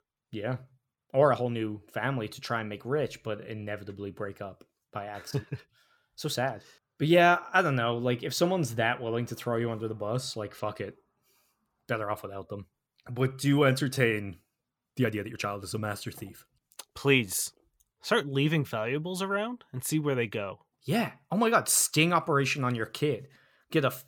yeah or a whole new family to try and make rich but inevitably break up by accident so sad but yeah i don't know like if someone's that willing to throw you under the bus like fuck it better off without them but do you entertain the idea that your child is a master thief please Start leaving valuables around and see where they go. Yeah. Oh my god. Sting operation on your kid. Get a